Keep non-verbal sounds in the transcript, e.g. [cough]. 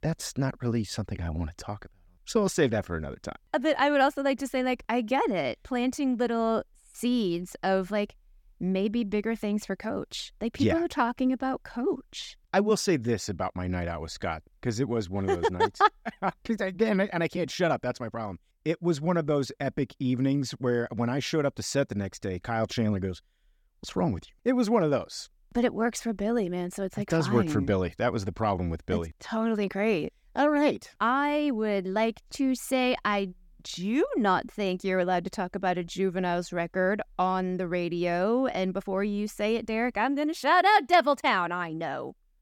That's not really something I want to talk about, so I'll save that for another time. But I would also like to say, like, I get it, planting little seeds of like maybe bigger things for Coach. Like people yeah. are talking about Coach. I will say this about my night out with Scott, because it was one of those [laughs] nights. [laughs] and I can't shut up. That's my problem. It was one of those epic evenings where when I showed up to set the next day, Kyle Chandler goes, What's wrong with you? It was one of those. But it works for Billy, man. So it's it like It does time. work for Billy. That was the problem with Billy. It's totally great. All right. I would like to say I do not think you're allowed to talk about a juvenile's record on the radio. And before you say it, Derek, I'm gonna shut up Devil Town, I know